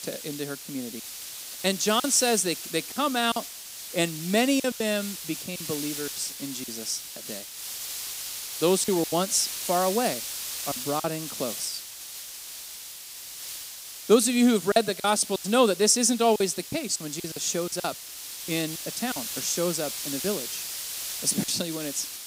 to, into her community. And John says they, they come out, and many of them became believers in Jesus that day. Those who were once far away are brought in close. Those of you who've read the gospels know that this isn't always the case when Jesus shows up in a town or shows up in a village, especially when it's.